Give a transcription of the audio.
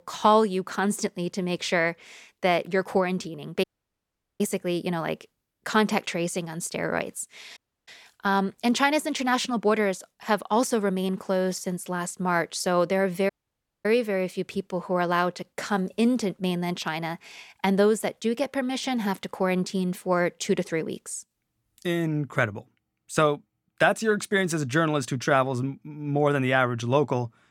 call you constantly to make sure that you're quarantining, basically, you know, like contact tracing on steroids. Um, and China's international borders have also remained closed since last March. So there are very, very few people who are allowed to come into mainland China. And those that do get permission have to quarantine for two to three weeks. Incredible. So that's your experience as a journalist who travels more than the average local.